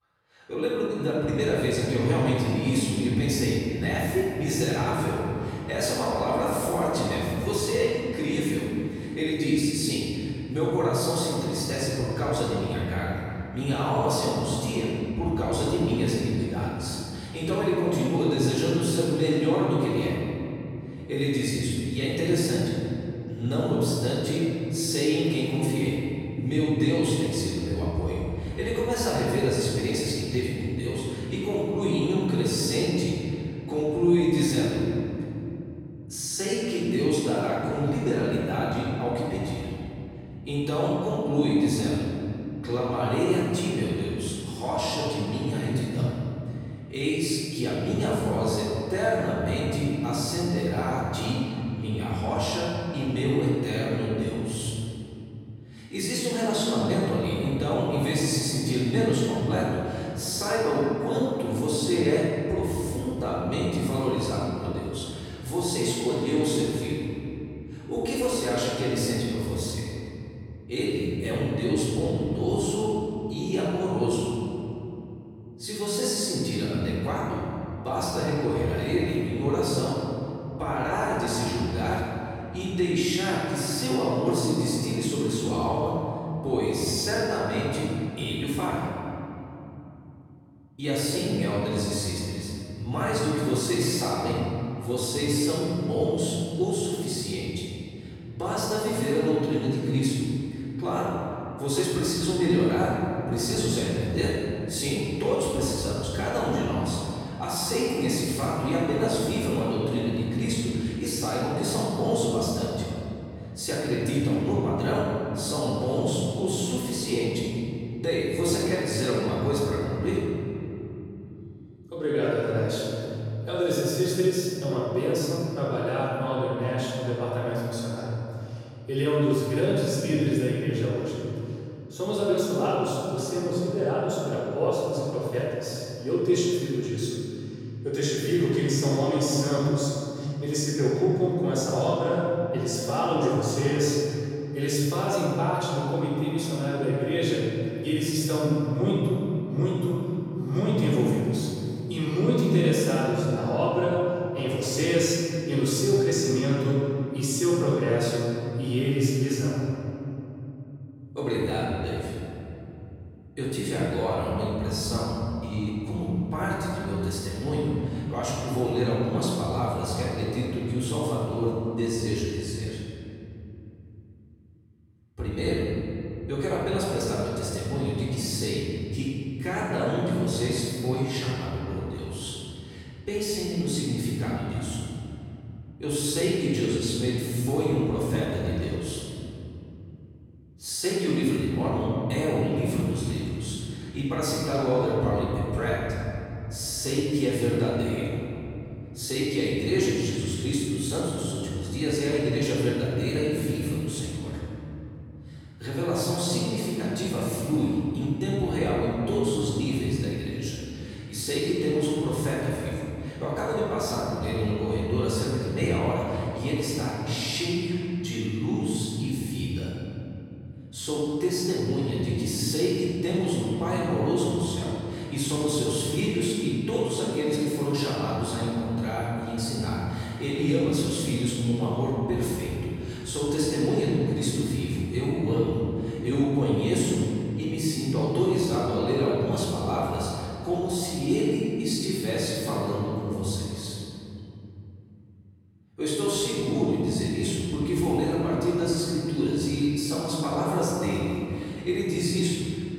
Eu lembro da primeira vez em que eu realmente li isso e pensei, Nef, miserável? Essa é uma palavra forte, Nef. Você é incrível. Ele diz, sim, meu coração se entristece por causa de minha carne, minha alma se angustia por causa de minhas iniquidades. Então ele continua desejando ser melhor do que ele é. Ele diz isto e é interessante, não obstante, sei em quem confiei meu deus tem sido meu apoio ele começa a rever as experiências que teve com deus e conclui em um crescente conclui dizendo sei que deus dará com liberalidade ao que pedir então conclui dizendo clamarei a ti meu deus rocha de minha retidão eis que a minha voz eternamente acenderá a ti minha rocha e meu eterno deus Existe um relacionamento ali, então, em vez de se sentir menos completo, saiba o quanto você é profundamente valorizado por Deus. Você escolheu servi-lo. O que você acha que ele sente por você? Ele é um Deus bondoso e amoroso. Se você se sentir inadequado, basta recorrer a ele em oração, parar de se julgar e deixar que seu amor se destile sobre sua alma, pois certamente ele o fará. E assim, eldres e sistres, mais do que vocês sabem, vocês são bons o suficiente. Basta viver a doutrina de Cristo. Claro, vocês precisam melhorar? Precisam se arrepender? Sim, todos precisamos, cada um de nós. Aceitem esse fato e apenas vivam a doutrina de Cristo e saibam que são bons o bastante. Se acreditam no padrão, são bons o suficiente. Dave, você quer dizer alguma coisa para concluir? Obrigado, Elder Nash. Elders e Sisters, é uma bênção trabalhar com Elder Nash no departamento missionário. Ele é um dos grandes líderes da igreja hoje. Somos abençoados por sermos liderados por apóstolos e profetas, e eu testifico disso. Eu testifico que eles são homens santos, eles se preocupam com essa obra, eles falam de vocês, eles fazem parte do comitê missionário da igreja e eles estão muito, muito, muito envolvidos e muito interessados na obra, em vocês e no seu crescimento e seu progresso, e eles lhes amam. Obrigado, Dave. Eu tive agora uma impressão, e, como parte de meu testemunho, eu acho que vou ler algumas palavras que acredito que o Salvador deseja dizer. Primeiro, eu quero apenas prestar meu testemunho de que sei que cada um de vocês foi chamado por Deus. Pensem no significado disso. Eu sei que Joseph Smith foi um profeta de Deus. Sei que o livro de Mormon é o livro dos livros. E, para citar o Alder Parley P. Pratt, sei que é verdadeiro. Sei que a Igreja de Jesus Cristo dos Santos dos últimos Dias é a Igreja verdadeira e viva do Senhor. Revelação significativa flui em tempo real em todos os níveis da Igreja. E sei que temos um profeta vivo. Eu acabo de passar por ele no corredor há cerca de meia hora e ele está cheio de luz e vida. Sou testemunha de que sei que temos um Pai amoroso no céu e somos seus filhos e todos aqueles que foram chamados a encontrar e ensinar. Ele ama seus filhos com um amor perfeito. Sou testemunha do Cristo vivo. Eu o amo, eu o conheço e me sinto autorizado a ler algumas palavras como se ele estivesse falando com vocês. Eu estou seguro em dizer isso porque vou ler a partir das Escrituras e são as palavras dele. Ele diz isto